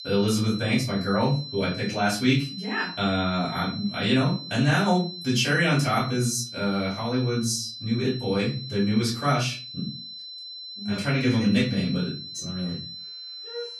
Elizabeth Banks, my girl, who I picked last week. Yeah. Uh, I'm, i you know, and now the cherry on top is uh, Hollywood's new it boy, their newest crush. Nope. I'm trying to give him a nickname, but it's not really.